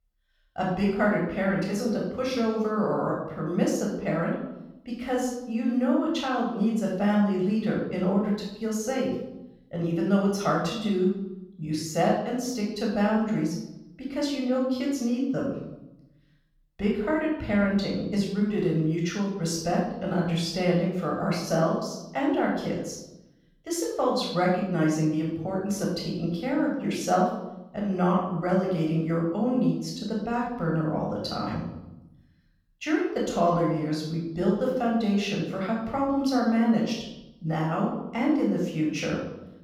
A big hearted parent isn't a pushover or a permissive parent because you know a child needs a family leader in order to feel safe. And even though it's hard to do, you set and stick to boundaries because you know kids need them. Big-hearted parenting is rooted in mutual respect and understanding for ourselves and our kids. This involves recognizing the importance of taking care of yourself and not relegating your own needs to the back burner all the time. During the toddler years, we build the foundation for how problems are managed now and in the future.